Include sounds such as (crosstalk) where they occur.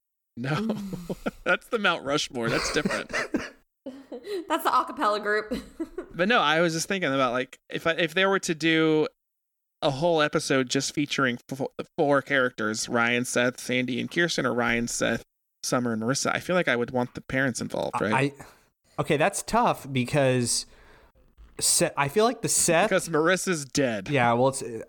no, (laughs) that's the Mount Rushmore. That's different. (laughs) that's the acapella group. (laughs) but no, I was just thinking about like if I, if they were to do a whole episode just featuring four characters, Ryan, Seth, Sandy and Kirsten or Ryan, Seth, Summer and Marissa. I feel like I would want the parents involved, right? I, okay, that's tough because set, I feel like the Seth because Marissa's dead. Yeah, well it's